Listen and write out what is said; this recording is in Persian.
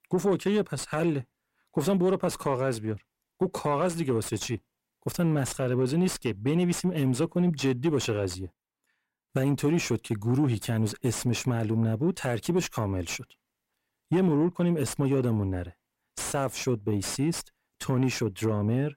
گفت اوکی پس حل گفتن برو پس کاغذ بیار گفت کاغذ دیگه واسه چی گفتن مسخره بازی نیست که بنویسیم امضا کنیم جدی باشه قضیه و اینطوری شد که گروهی که هنوز اسمش معلوم نبود ترکیبش کامل شد. یه مرور کنیم اسما یادمون نره. سف شد بیسیست، تونی شد درامر،